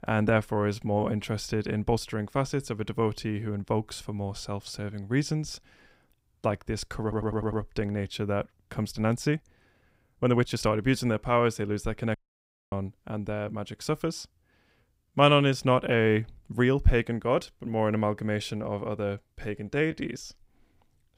and therefore is more interested in bolstering facets of a devotee who invokes for more self serving reasons, like this corrupting nature that comes to Nancy. When the witches start abusing their powers, they lose their connection Manon and their magic suffers. Manon is not a real pagan god, but more an amalgamation of other pagan deities.